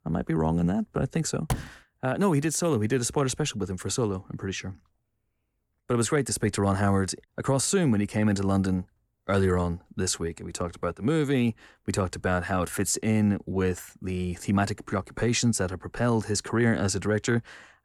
I might be wrong on that, but I think so. Uh, no, he did Solo, he did a spoiler special with him for Solo, I'm pretty sure. But it was great to speak to Ron Howard across Zoom when he came into London Earlier on this week, and we talked about the movie. We talked about how it fits in with the thematic preoccupations that have propelled his career as a director.